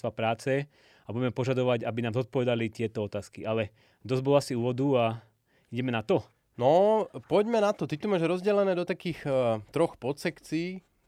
práce a budeme požadovať, aby nám zodpovedali tieto otázky. Ale dosť bola asi úvodu a Ideme na to? No, poďme na to. Ty tu máš rozdelené do takých uh, troch podsekcií.